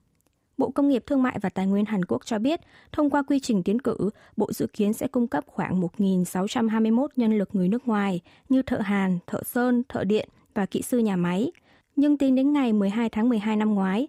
Bộ Công nghiệp Thương mại và Tài nguyên Hàn Quốc cho biết, thông qua quy trình tiến cử, Bộ dự kiến sẽ cung cấp khoảng 1.621 nhân lực người nước ngoài như thợ Hàn, thợ Sơn, thợ Điện và kỹ sư nhà máy. Nhưng tính đến ngày 12 tháng 12 năm ngoái,